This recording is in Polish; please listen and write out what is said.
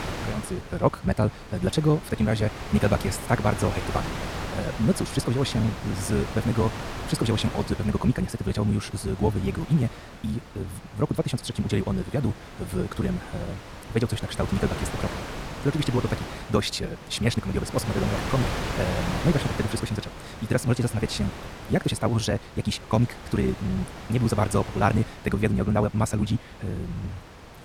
grający rock, metal. Dlaczego w takim razie Nickelback jest tak bardzo hejtowany? No cóż, wszystko wzięło się z pewnego. Wszystko wzięło się od pewnego komika. Niestety, wyleciało mu już z głowy jego imię. i... W roku 2003 udzielił on wywiadu, w którym powiedział coś na kształt: Nickelback jest okropny. Ale oczywiście było to w taki dość śmieszny, komediowy sposób, no wiadomo, jak to komik. No i właśnie od tego wszystko się zaczęło. I teraz możecie zastanawiać się, jak to się stało, że jakiś komik, który nie był za bardzo popularny, tego wywiadu nie oglądała masa ludzi.